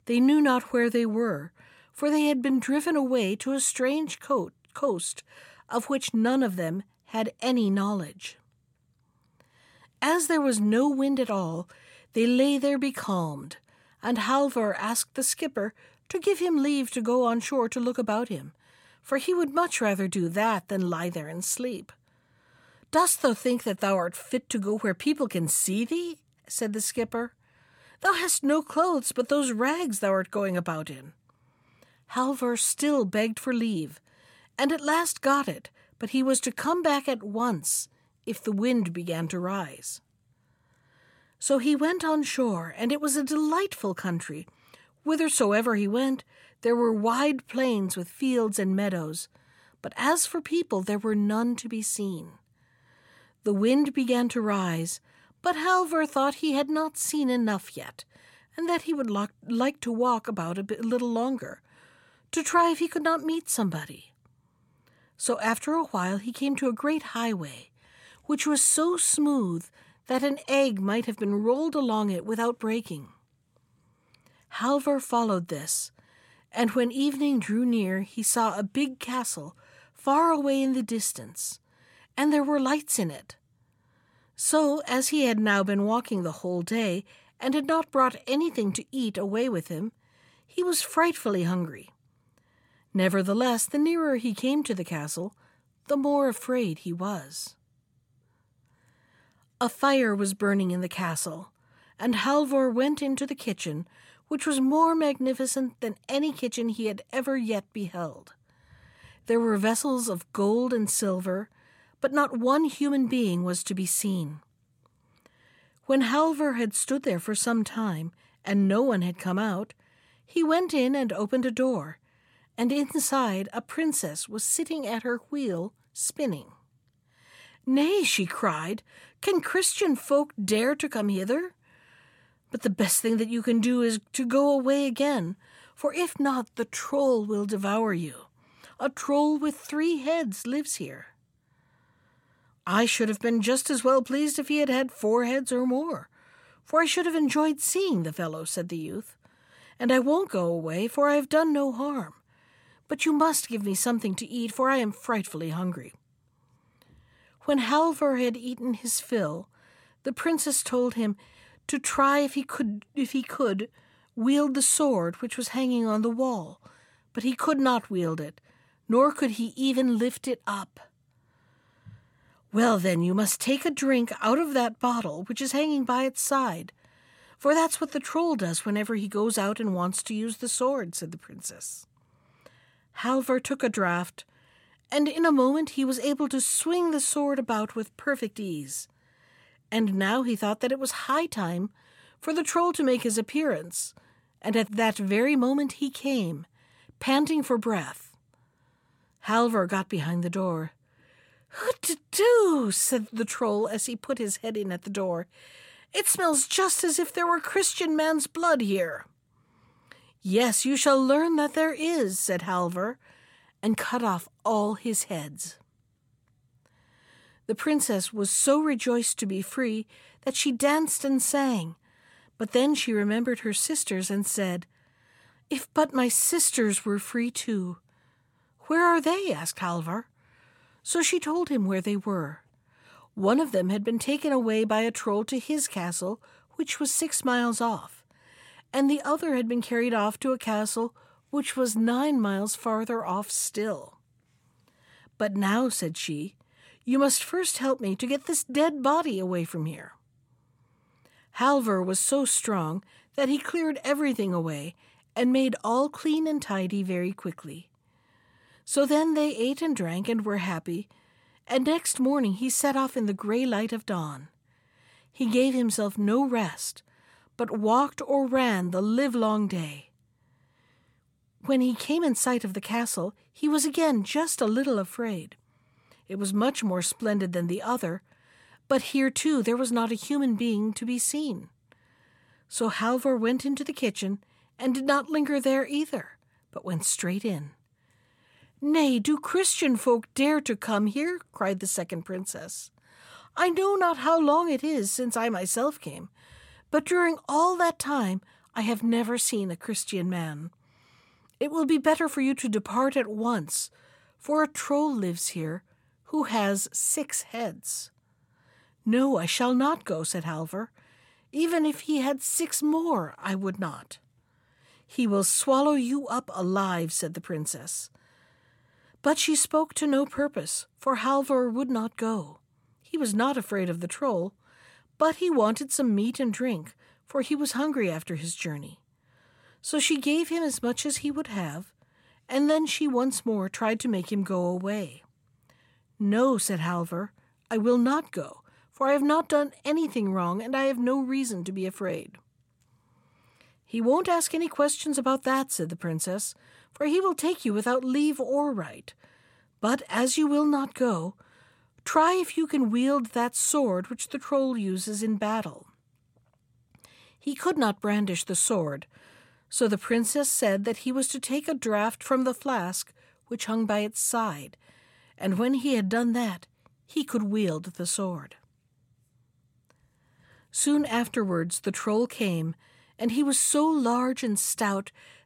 they knew not where they were for they had been driven away to a strange coast of which none of them had any knowledge as there was no wind at all they lay there becalmed and halvor asked the skipper to give him leave to go on shore to look about him for he would much rather do that than lie there and sleep dost thou think that thou art fit to go where people can see thee said the skipper thou hast no clothes but those rags thou art going about in halvor still begged for leave and at last got it but he was to come back at once. If the wind began to rise so he went on shore and it was a delightful country whithersoever he went there were wide plains with fields and meadows but as for people there were none to be seen. the wind began to rise but halvor thought he had not seen enough yet and that he would lo- like to walk about a, bit, a little longer to try if he could not meet somebody so after a while he came to a great highway which was so smooth that an egg might have been rolled along it without breaking halvor followed this and when evening drew near he saw a big castle far away in the distance and there were lights in it. so as he had now been walking the whole day and had not brought anything to eat away with him he was frightfully hungry nevertheless the nearer he came to the castle the more afraid he was. A fire was burning in the castle, and Halvor went into the kitchen, which was more magnificent than any kitchen he had ever yet beheld; there were vessels of gold and silver, but not one human being was to be seen. When Halvor had stood there for some time, and no one had come out, he went in and opened a door, and inside a princess was sitting at her wheel spinning nay she cried can christian folk dare to come hither but the best thing that you can do is to go away again for if not the troll will devour you a troll with three heads lives here i should have been just as well pleased if he had had four heads or more for i should have enjoyed seeing the fellow said the youth and i won't go away for i have done no harm but you must give me something to eat for i am frightfully hungry when halvor had eaten his fill the princess told him to try if he could if he could wield the sword which was hanging on the wall but he could not wield it nor could he even lift it up well then you must take a drink out of that bottle which is hanging by its side for that's what the troll does whenever he goes out and wants to use the sword said the princess halvor took a draft and in a moment he was able to swing the sword about with perfect ease and now he thought that it was high time for the troll to make his appearance and at that very moment he came panting for breath. halvor got behind the door what to do said the troll as he put his head in at the door it smells just as if there were christian man's blood here yes you shall learn that there is said halvor. And cut off all his heads, the princess was so rejoiced to be free that she danced and sang, but then she remembered her sisters and said, "If but my sisters were free too, where are they asked Halvar so she told him where they were. One of them had been taken away by a troll to his castle, which was six miles off, and the other had been carried off to a castle which was nine miles farther off still but now said she you must first help me to get this dead body away from here halvor was so strong that he cleared everything away and made all clean and tidy very quickly. so then they ate and drank and were happy and next morning he set off in the grey light of dawn he gave himself no rest but walked or ran the livelong day when he came in sight of the castle he was again just a little afraid it was much more splendid than the other but here too there was not a human being to be seen so halvor went into the kitchen and did not linger there either but went straight in. nay do christian folk dare to come here cried the second princess i know not how long it is since i myself came but during all that time i have never seen a christian man. It will be better for you to depart at once for a troll lives here who has six heads. No, I shall not go, said Halvor, even if he had six more, I would not. He will swallow you up alive, said the princess. But she spoke to no purpose, for Halvor would not go. He was not afraid of the troll, but he wanted some meat and drink, for he was hungry after his journey. So she gave him as much as he would have and then she once more tried to make him go away "No," said Halvor, "I will not go, for I have not done anything wrong and I have no reason to be afraid." "He won't ask any questions about that," said the princess, "for he will take you without leave or right, but as you will not go, try if you can wield that sword which the troll uses in battle." He could not brandish the sword so the princess said that he was to take a draught from the flask which hung by its side, and when he had done that he could wield the sword. Soon afterwards the troll came, and he was so large and stout